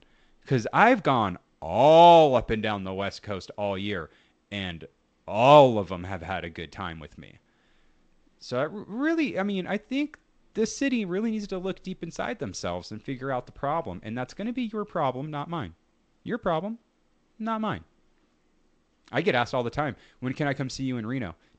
because i've gone all up and down the west coast all year and all of them have had a good time with me so i really i mean i think the city really needs to look deep inside themselves and figure out the problem and that's going to be your problem not mine your problem not mine I get asked all the time, when can I come see you in Reno?